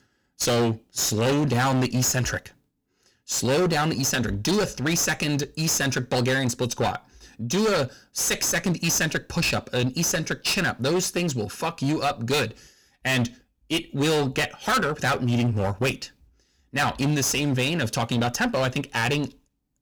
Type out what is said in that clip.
So, slow down the eccentric. Slow down the eccentric. Do a 3-second eccentric Bulgarian split squat. Do a 6-second eccentric push-up, an eccentric chin-up. Those things will fuck you up good, and it will get harder without needing more weight. Now, in the same vein of talking about tempo, I think adding